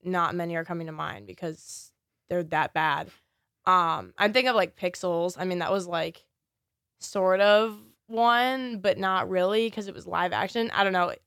not many are coming to mind because they're that bad. Um, I'm thinking of like Pixels. I mean, that was like sort of one, but not really because it was live action. I don't know.